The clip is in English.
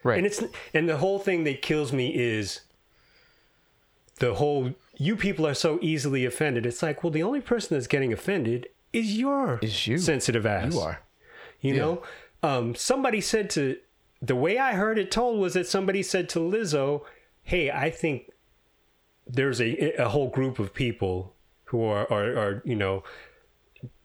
right and it's and the whole thing that kills me is the whole you people are so easily offended. It's like, well, the only person that's getting offended is your you. sensitive ass. You are. You yeah. know, um, somebody said to the way I heard it told was that somebody said to Lizzo, Hey, I think there's a, a whole group of people who are, are, are you know,